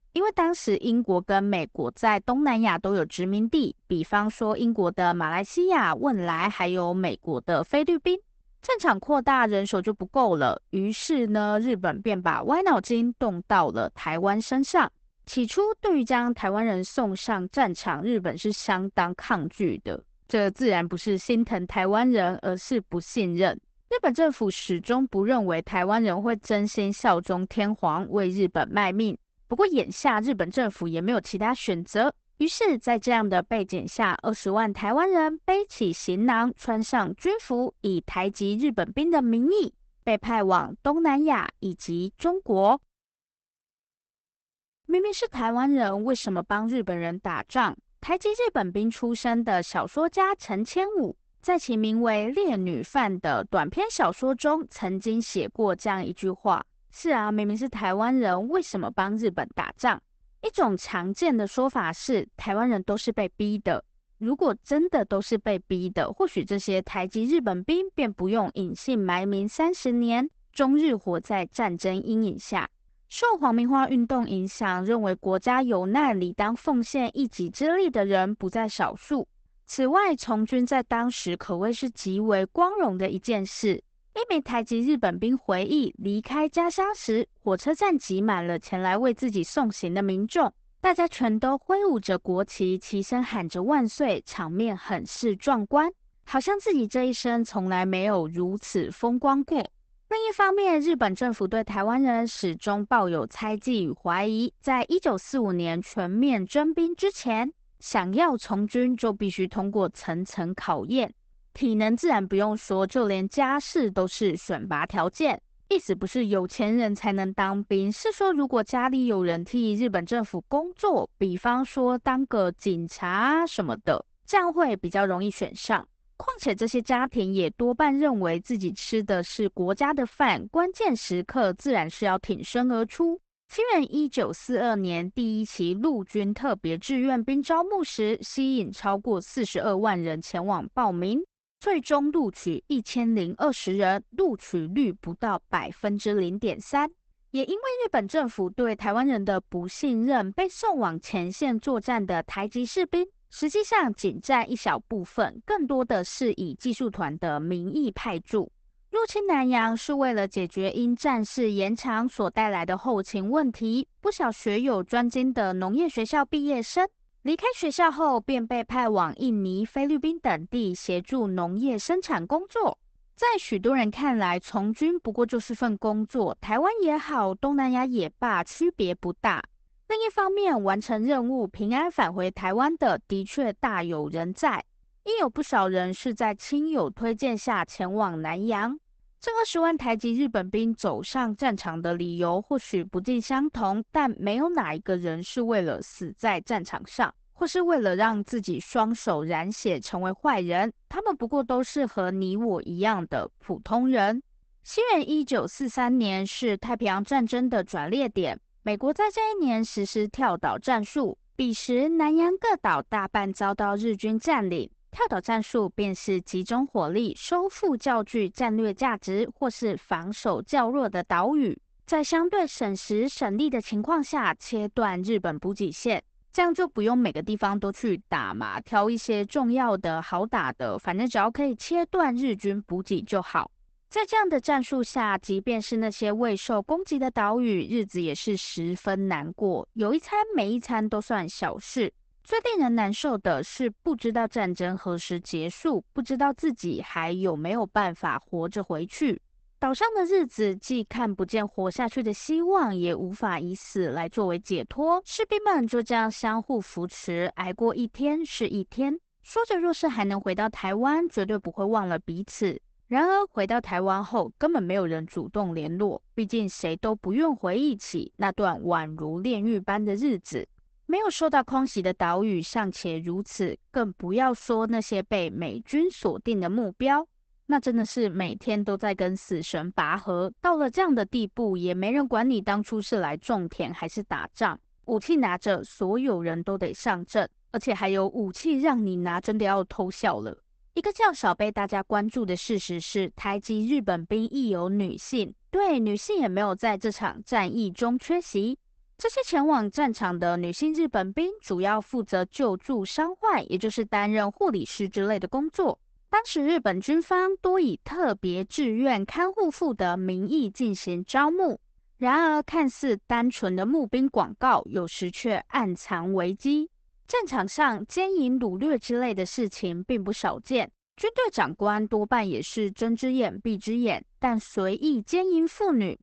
因为当时英国跟美国在东南亚都有殖民地，比方说英国的马来西亚、问来还有美国的菲律宾。战场扩大，人手就不够了。于是呢，日本便把歪脑筋动到了台湾身上。起初，对于将台湾人送上战场，日本是相当抗拒的。这自然不是心疼台湾人，而是不信任。日本政府始终不认为台湾人会真心效忠天皇，为日本卖命。不过，眼下日本政府也没有其他选择，于是，在这样的背景下，二十万台湾人背起行囊，穿上军服，以台籍日本兵的名义被派往东南亚以及中国。明明是台湾人，为什么帮日本人打仗？台籍日本兵出身的小说家陈千武，在其名为《烈女范》的短篇小说中，曾经写过这样一句话。是啊，明明是台湾人，为什么帮日本打仗？一种常见的说法是，台湾人都是被逼的。如果真的都是被逼的，或许这些台籍日本兵便不用隐姓埋名三十年，终日活在战争阴影下。受黄明花运动影响，认为国家有难理当奉献一己之力的人不在少数。此外，从军在当时可谓是极为光荣的一件事。一名台籍日本兵回忆，离开家乡时，火车站挤满了前来为自己送行的民众，大家全都挥舞着国旗，齐声喊着万岁，场面很是壮观，好像自己这一生从来没有如此风光过。Okay. 另一方面，日本政府对台湾人始终抱有猜忌与怀疑。在一九四五年全面征兵之前，想要从军就必须通过层层考验。体能自然不用说，就连家世都是选拔条件。意思不是有钱人才能当兵，是说如果家里有人替日本政府工作，比方说当个警察什么的，这样会比较容易选上。况且这些家庭也多半认为自己吃的是国家的饭，关键时刻自然是要挺身而出。新元一九四二年第一期陆军特别志愿兵招募时，吸引超过四十二万人前往报名。最终录取一千零二十人，录取率不到百分之零点三。也因为日本政府对台湾人的不信任，被送往前线作战的台籍士兵实际上仅占一小部分，更多的是以技术团的名义派驻。入侵南洋是为了解决因战事延长所带来的后勤问题。不少学有专精的农业学校毕业生。离开学校后，便被派往印尼、菲律宾等地协助农业生产工作。在许多人看来，从军不过就是份工作，台湾也好，东南亚也罢，区别不大。另一方面，完成任务、平安返回台湾的的确大有人在，因有不少人是在亲友推荐下前往南洋。这二十万台籍日本兵走上战场的理由或许不尽相同，但没有哪一个人是为了死在战场上，或是为了让自己双手染血成为坏人。他们不过都是和你我一样的普通人。西元一九四三年是太平洋战争的转捩点，美国在这一年实施跳岛战术，彼时南洋各岛大半遭到日军占领。跳岛战术便是集中火力收复较具战略价值或是防守较弱的岛屿，在相对省时省力的情况下，切断日本补给线，这样就不用每个地方都去打嘛，挑一些重要的、好打的，反正只要可以切断日军补给就好。在这样的战术下，即便是那些未受攻击的岛屿，日子也是十分难过，有一餐没一餐都算小事。最令人难受的是，不知道战争何时结束，不知道自己还有没有办法活着回去。岛上的日子既看不见活下去的希望，也无法以死来作为解脱。士兵们就这样相互扶持，挨过一天是一天。说着，若是还能回到台湾，绝对不会忘了彼此。然而，回到台湾后，根本没有人主动联络，毕竟谁都不愿回忆起那段宛如炼狱般的日子。没有受到空袭的岛屿尚且如此，更不要说那些被美军锁定的目标，那真的是每天都在跟死神拔河。到了这样的地步，也没人管你当初是来种田还是打仗，武器拿着，所有人都得上阵，而且还有武器让你拿，真的要偷笑了。一个较少被大家关注的事实是，台积日本兵亦有女性，对女性也没有在这场战役中缺席。这些前往战场的女性日本兵，主要负责救助伤患，也就是担任护理师之类的工作。当时日本军方多以特别志愿看护妇的名义进行招募。然而，看似单纯的募兵广告，有时却暗藏危机。战场上奸淫掳掠之类的事情并不少见。军队长官多半也是睁只眼闭只眼，但随意奸淫妇女